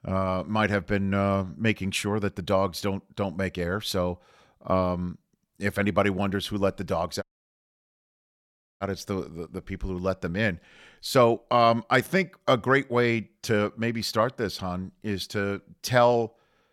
might have been uh, making sure that the dogs don't don't make air. So, um, if anybody wonders who let the dogs out, it's the the, the people who let them in. So, um, I think a great way to maybe start this, hon, is to tell